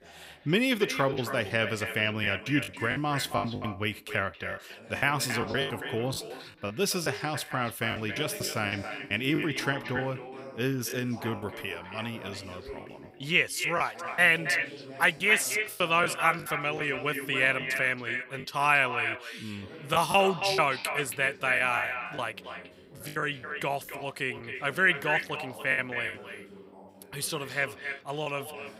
Many of the troubles they have as a family are due to Grandma's fumbling, weak character. The house is a wreck, of course, but this is a house proud family just the same, and every trapdoor is in good repair. Money is no problem. Yes, right. And. I guess for those unfamiliar with the Adams family entirely, mm. the whole joke is that they are like very goth looking a very goth looking family who sort of have a lot of